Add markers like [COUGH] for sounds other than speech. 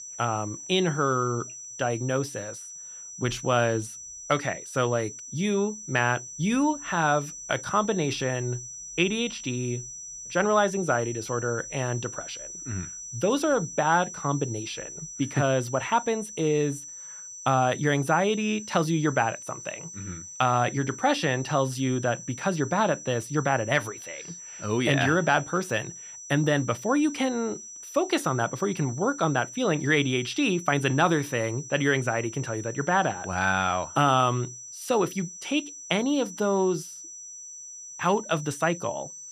um, in her diagnosis which was okay, so like you Matt, you have a combination ADHD, generalized anxiety disorder and depression mm. those are a bad combination because [LAUGHS] what happens is, uh, your anxiety tells you you're bad at something. Mm-hmm. Uh, your depression tells you that because you're bad at this, you're bad at everything. Oh, yeah. And you're a bad person. And then before you can focus on that, before you can work on that feeling, your ADHD finds another thing that your anxiety can tell you that you're bad at. Wow. Um, so if you take any of those out of the cycle,